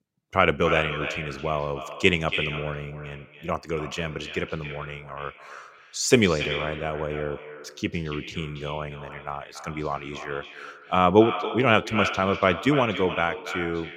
try to build that in your routine as well of getting up in the morning, and you don't have to go to the gym, but just get up in the morning or, Simulate it right that way, you're keeping your routine going, and then you're not, it's going to be a lot easier. Uh, but we don't have too much time, but I do want to go back to